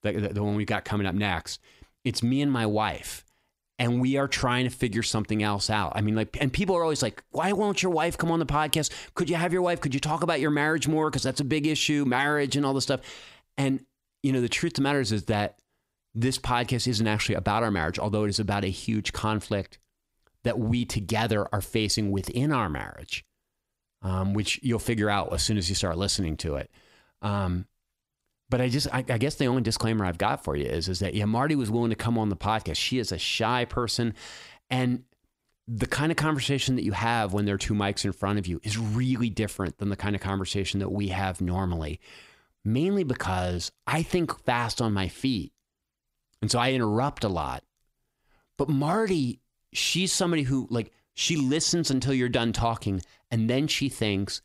the, the, the one we've got coming up next it's me and my wife and we are trying to figure something else out I mean like and people are always like why won't your wife come on the podcast could you have your wife could you talk about your marriage more because that's a big issue marriage and all this stuff and you know the truth of the matters is, is that this podcast isn't actually about our marriage, although it is about a huge conflict that we together are facing within our marriage, um, which you'll figure out as soon as you start listening to it. Um, but I just, I, I guess the only disclaimer I've got for you is, is that, yeah, Marty was willing to come on the podcast. She is a shy person. And the kind of conversation that you have when there are two mics in front of you is really different than the kind of conversation that we have normally, mainly because I think fast on my feet and so i interrupt a lot but marty she's somebody who like she listens until you're done talking and then she thinks